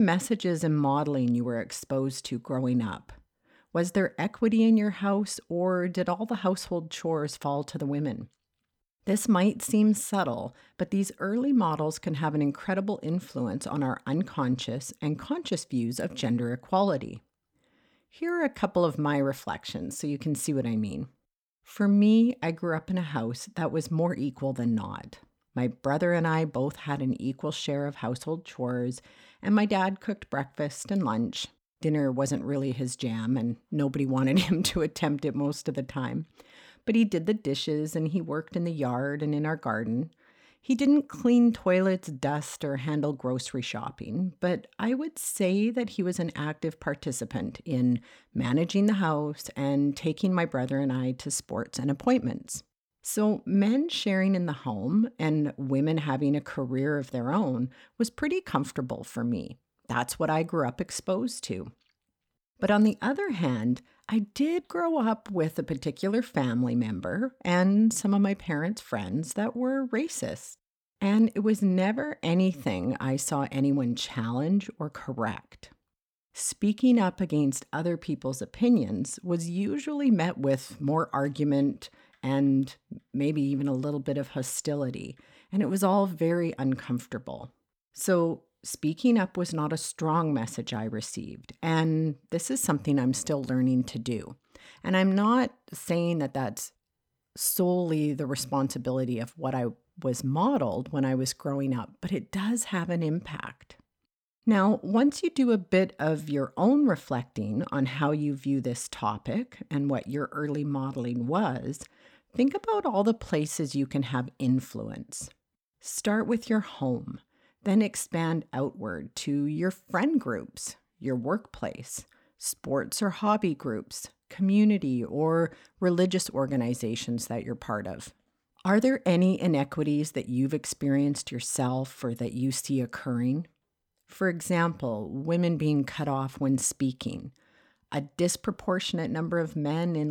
messages and modeling you were exposed to growing up. Was there equity in your house, or did all the household chores fall to the women? This might seem subtle, but these early models can have an incredible influence on our unconscious and conscious views of gender equality. Here are a couple of my reflections so you can see what I mean. For me, I grew up in a house that was more equal than not. My brother and I both had an equal share of household chores, and my dad cooked breakfast and lunch. Dinner wasn't really his jam, and nobody wanted him to attempt it most of the time. But he did the dishes and he worked in the yard and in our garden. He didn't clean toilets, dust, or handle grocery shopping, but I would say that he was an active participant in managing the house and taking my brother and I to sports and appointments. So, men sharing in the home and women having a career of their own was pretty comfortable for me. That's what I grew up exposed to. But on the other hand, I did grow up with a particular family member and some of my parents' friends that were racist. And it was never anything I saw anyone challenge or correct. Speaking up against other people's opinions was usually met with more argument and maybe even a little bit of hostility. And it was all very uncomfortable. So, Speaking up was not a strong message I received, and this is something I'm still learning to do. And I'm not saying that that's solely the responsibility of what I was modeled when I was growing up, but it does have an impact. Now, once you do a bit of your own reflecting on how you view this topic and what your early modeling was, think about all the places you can have influence. Start with your home. Then expand outward to your friend groups, your workplace, sports or hobby groups, community or religious organizations that you're part of. Are there any inequities that you've experienced yourself or that you see occurring? For example, women being cut off when speaking, a disproportionate number of men in